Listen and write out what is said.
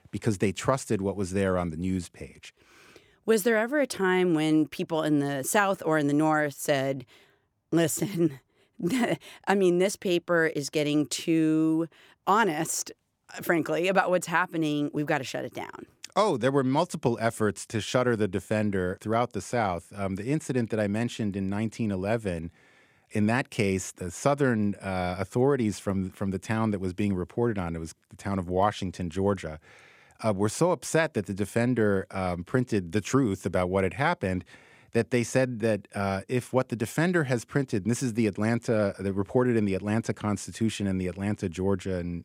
because they trusted what was there on the news page. Was there ever a time when people in the South or in the North said, listen? I mean, this paper is getting too honest, frankly, about what's happening. We've got to shut it down. Oh, there were multiple efforts to shutter the defender throughout the South. Um, the incident that I mentioned in 1911, in that case, the Southern uh, authorities from, from the town that was being reported on, it was the town of Washington, Georgia, uh, were so upset that the defender um, printed the truth about what had happened that they said that uh, if what the defender has printed and this is the atlanta they reported in the atlanta constitution and the atlanta georgia